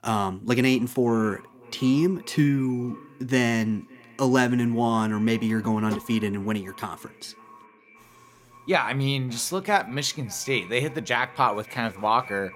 um, like an eight and four team to then 11 and one. Or maybe you're going undefeated and winning your conference. Yeah, I mean, just look at Michigan State. They hit the jackpot with Kenneth Walker